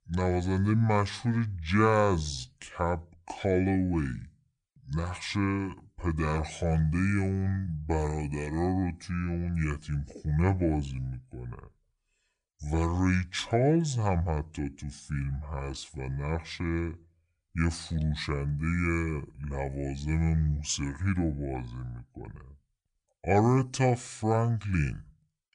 نوازنده مشهور جز کپ کالاوی نقش پدرخانده اون برادرها رو توی اون یتیم خونه بازی میکنه و ری چارلز هم حتی تو فیلم هست و نقش یه فروشنده لوازم موسیقی رو بازی میکنه آرتا فرانکلین